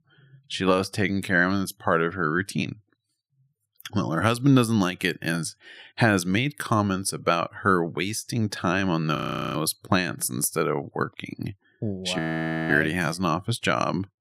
She loves taking care of them. And it's part of her routine. Well, her husband doesn't like it and has made comments about her wasting time on those plants instead of working. What? She already has an office job